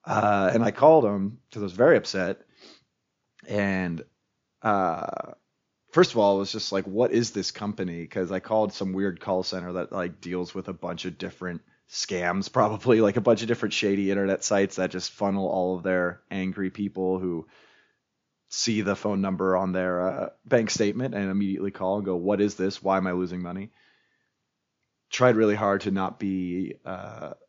Uh, and I called them because I was very upset. And uh first of all, it was just like, what is this company? Because I called some weird call center that like deals with a bunch of different Scams probably like a bunch of different shady internet sites that just funnel all of their angry people who see the phone number on their uh, bank statement and immediately call and go, "What is this? Why am I losing money?" Tried really hard to not be